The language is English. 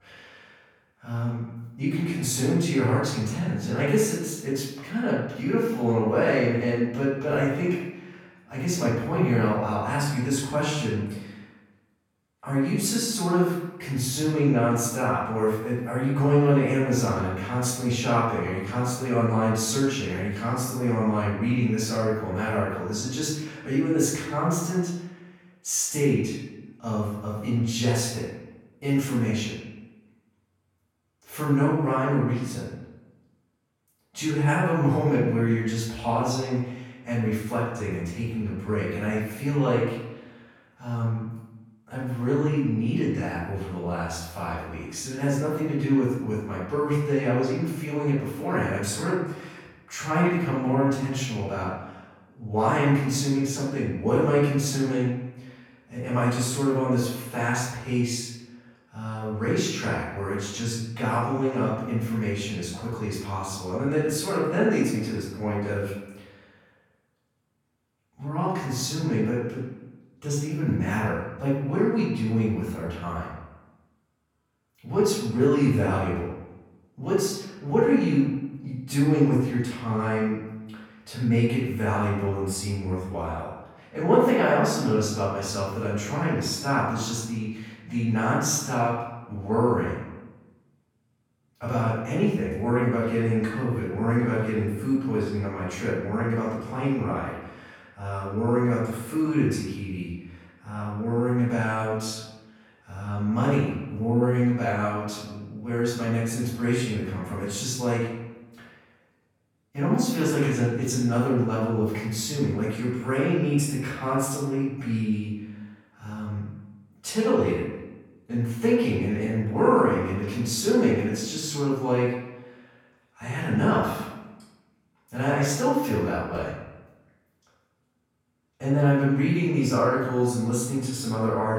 um, you can consume to your heart's content and i guess it's, it's kind of beautiful in a way and, and but, but i think i guess my point here and I'll, I'll ask you this question are you just sort of consuming nonstop or if it, are you going on amazon and constantly shopping are you constantly online searching are you constantly online reading this article and that article is it just are you in this constant state of, of ingesting information for no rhyme or reason, do you have a moment where you're just pausing and reflecting and taking a break? And I feel like,, um, I've really needed that over the last five weeks. and it has nothing to do with with my birthday. I was even feeling it beforehand. I'm sort of trying to become more intentional about why I'm consuming something, what am I consuming? Am I just sort of on this fast pace? a uh, racetrack where it's just gobbling up information as quickly as possible and then that sort of then leads me to this point of we're all consuming but, but does it even matter like what are we doing with our time what's really valuable what's, what are you doing with your time to make it valuable and seem worthwhile and one thing I also notice about myself that I'm trying to stop is just the the nonstop worrying about anything. Worrying about getting COVID. Worrying about getting food poisoning on my trip. Worrying about the plane ride. Uh, worrying about the food in Tahiti. Uh, worrying about uh, money. Worrying about where's my next inspiration going to come from. It's just like. It almost feels like it's a, it's another level of consuming. Like your brain needs to constantly be um, titillated and thinking and, and worrying and consuming. And it's just sort of like, I had enough. And I, I still feel that way. And then I've been reading these articles and listening to some other